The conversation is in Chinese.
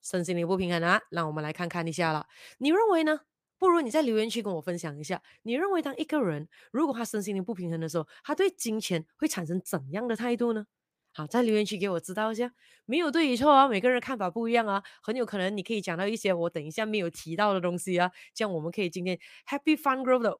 身心灵不平衡啊，让我们来看看一下了。你认为呢？不如你在留言区跟我分享一下，你认为当一个人如果他身心灵不平衡的时候，他对金钱会产生怎样的态度呢？好，在留言区给我知道一下。没有对与错啊，每个人看法不一样啊，很有可能你可以讲到一些我等一下没有提到的东西啊，这样我们可以今天 Happy Fun Grow 的